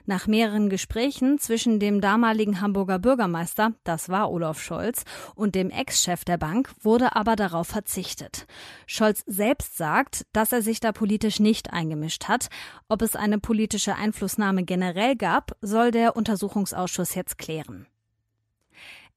Nach mehreren Gesprächen zwischen dem damaligen Hamburger Bürgermeister, das war Olaf Scholz, und dem Ex-Chef der Bank wurde aber darauf verzichtet, Verzichtet. Scholz selbst sagt, dass er sich da politisch nicht eingemischt hat. Ob es eine politische Einflussnahme generell gab, soll der Untersuchungsausschuss jetzt klären.